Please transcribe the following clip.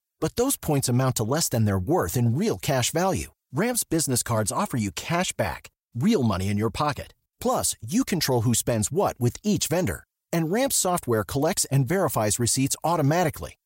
but those points amount to less than their worth in real cash value ramp's business cards offer you cash back real money in your pocket plus you control who spends what with each vendor and RAMP software collects and verifies receipts automatically,